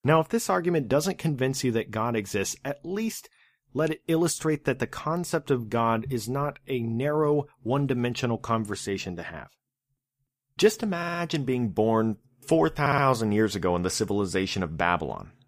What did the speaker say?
now if this argument doesn't convince you that god exists at least let it illustrate that the concept of God is not a narrow, one dimensional conversation to have. Just imagine being born four thousand years ago in the civilization of Babylon.